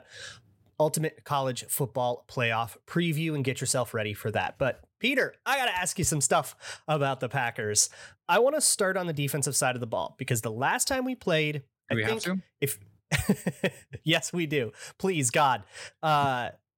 Ultimate College Football Playoff Preview, and get yourself ready for that. But Peter, I gotta ask you some stuff about the Packers. I want to start on the defensive side of the ball because the last time we played, I do we think have to? If yes, we do. Please, God. Uh,